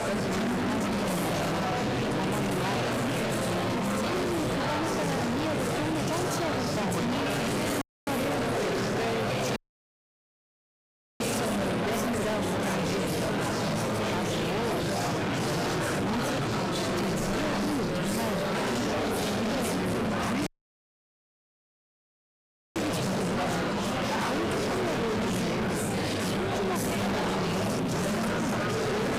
일화가 생각나네요. 어머니왈 생일 두 번했다가는 미역으로 동네 잔치하겠다며 혀를 끌끌 찼었는데 그 다음부터는 미역 조금만 해요.라고 아이그쵸이 미역이 정말 물에 이렇게 불리기 전에는 너무 쪼금이어 보이는데, 한 주먹 했다가는 이건 진짜 하수구 막히고,